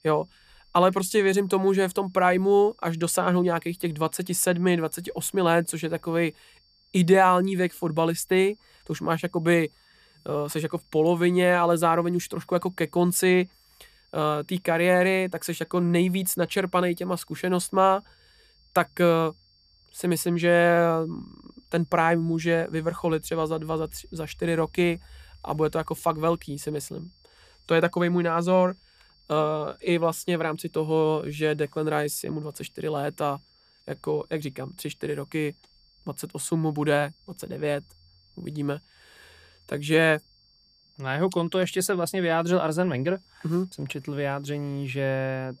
jo ale prostě věřím tomu, že v tom primu, až dosáhnou nějakých těch 27, 28 let, což je takový ideální věk fotbalisty, to už máš jakoby, seš jako v polovině, ale zároveň už trošku jako ke konci té kariéry, tak seš jako nejvíc načerpaný těma zkušenostma, tak si myslím, že ten prime může vyvrcholit třeba za dva, za 4 roky a bude to jako fakt velký, si myslím. To je takový můj názor, Uh, I vlastně v rámci toho, že Declan Rice je mu 24 let a jako, jak říkám, 3-4 roky, 28 mu bude, 29, uvidíme. Takže na jeho konto ještě se vlastně vyjádřil Arzen Wenger, mm-hmm. jsem četl vyjádření, že